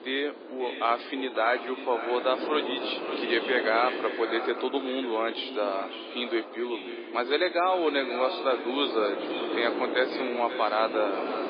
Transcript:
ter a afinidade e o favor da Afrodite. Queria pegar para poder ter todo mundo antes do fim do epílogo. Mas é legal o negócio da Dusa, tipo, tem, acontece uma parada.